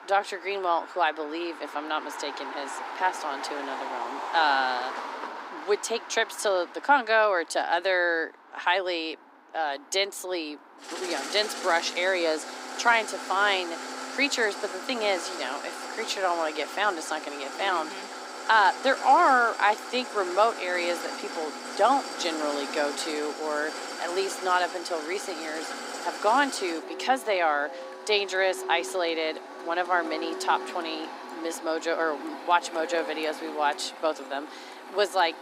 Dr. Greenwell, who I believe, if I'm not mistaken, has passed on to another realm. Uh, would take trips to the Congo or to other highly uh, densely, you know, dense brush areas, trying to find creatures. But the thing is, you know, if a creature don't want to get found, it's not going to get found. Mm-hmm. Uh, there are, I think, remote areas that people don't generally go to, or at least not up until recent years, have gone to because they are dangerous, isolated. One of our many top twenty Miss Mojo or Watch Mojo videos we watch, both of them, was like